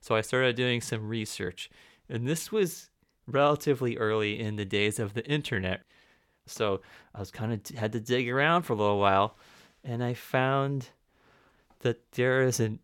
So I started doing some research. And this was relatively early in the days of the internet. So I was kind of had to dig around for a little while and I found that there isn't